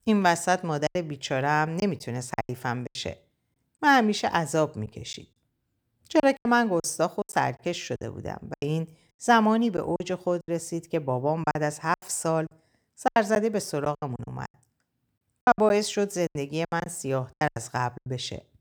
این وسط مادر بیچاره هم نمیتونه بشه و همیشه عذاب میکشید. چرا که من گستاخ و سرکش شده بودم و این زمانی به اوج خود رسید که بابام بعد از هفت سال سرزده به سراغمون اومد و باعث شد زندگی من سیاهتر از قبل بشه.